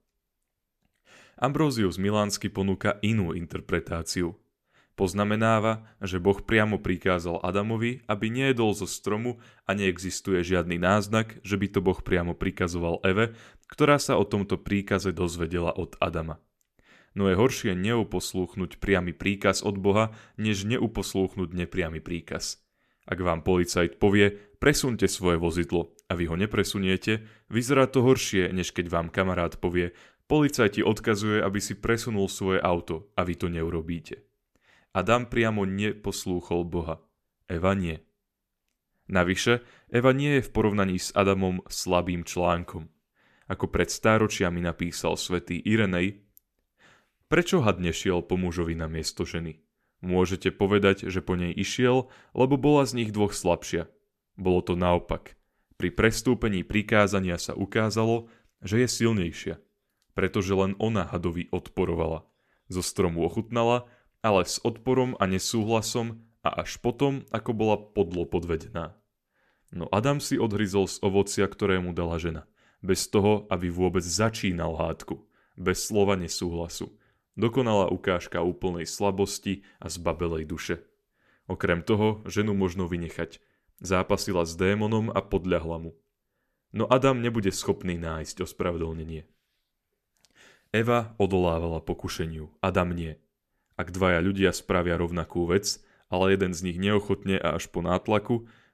z Milánsky ponúka inú interpretáciu. Poznamenáva, že Boh priamo prikázal Adamovi, aby nejedol zo stromu a neexistuje žiadny náznak, že by to Boh priamo prikazoval Eve, ktorá sa o tomto príkaze dozvedela od Adama. No je horšie neuposlúchnuť priamy príkaz od Boha, než neuposlúchnuť nepriamy príkaz. Ak vám policajt povie, presunte svoje vozidlo a vy ho nepresuniete, vyzerá to horšie, než keď vám kamarát povie, Policajti odkazuje, aby si presunul svoje auto, a vy to neurobíte. Adam priamo neposlúchol Boha. Eva nie. Navyše, Eva nie je v porovnaní s Adamom slabým článkom. Ako pred stáročiami napísal svetý Irenej, Prečo hadne šiel po mužovi na miesto ženy? Môžete povedať, že po nej išiel, lebo bola z nich dvoch slabšia. Bolo to naopak. Pri prestúpení prikázania sa ukázalo, že je silnejšia pretože len ona hadovi odporovala. Zo stromu ochutnala, ale s odporom a nesúhlasom a až potom, ako bola podlo podvedná. No Adam si odhryzol z ovocia, ktoré mu dala žena. Bez toho, aby vôbec začínal hádku. Bez slova nesúhlasu. Dokonala ukážka úplnej slabosti a zbabelej duše. Okrem toho, ženu možno vynechať. Zápasila s démonom a podľahla mu. No Adam nebude schopný nájsť ospravedlnenie. Eva odolávala pokušeniu, Adam nie. Ak dvaja ľudia spravia rovnakú vec, ale jeden z nich neochotne a až po nátlaku,